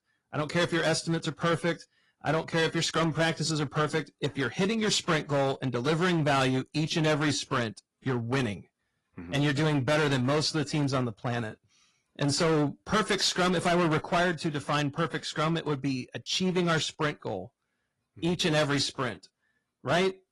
I don't care if your estimates are perfect. I don't care if your scrum practices are perfect. If you're hitting your sprint goal and delivering value each and every sprint, you're winning mm-hmm. and you're doing better than most of the teams on the planet. And so, perfect scrum, if I were required to define perfect scrum, it would be achieving our sprint goal each and every sprint, right?